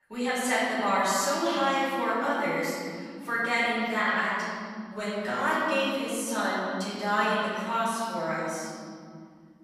we have set the bar so high for others, forgetting that when God gave his son to die on the cross for us,